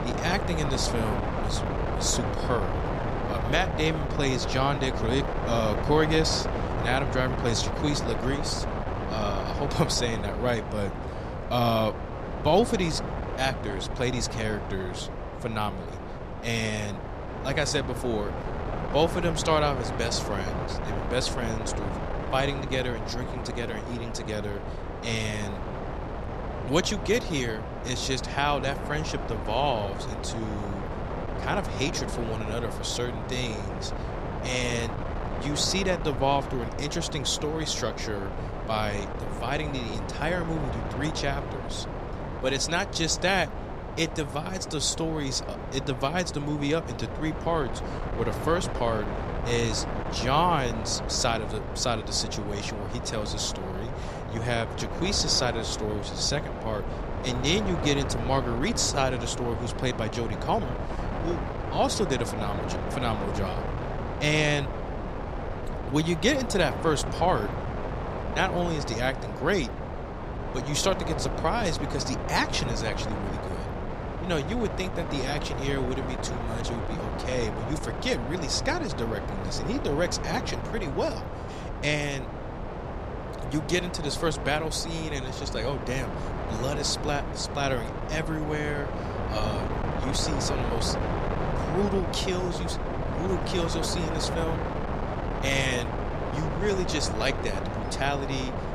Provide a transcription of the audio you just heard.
The acting in this film was was superb uh, matt damon plays john de kurgis uh, and adam driver plays jacques Uh i hope i'm saying that right but uh, both of these actors play these characters phenomenally and like i said before both of them start off as best friends they've been best friends through fighting together and drinking together and eating together and what you get here is just how that friendship devolves into Kind of hatred for one another for certain things, and you see that devolve through an interesting story structure by dividing the entire movie to three chapters. But it's not just that; it divides the stories. It divides the movie up into three parts, where the first part is John's side of the side of the situation where he tells his story. You have Jaquise's side of the story, which is the second part. And then you get into Marguerite's side of the story, who's played by Jodie Comer, who also did a phenomenal, phenomenal job. And when you get into that first part, not only is the acting great, but you start to get surprised because the action is actually really good. You know, you would think that the action here wouldn't be too much; it would be okay. But you forget, really, Scott is directing this, and he directs action pretty well. And you get into this first battle scene, and it's just like, "Oh damn, blood is splat splattering everywhere. Uh you see some of the most brutal kills you brutal kills you'll see in this film. And you really just like that the brutality,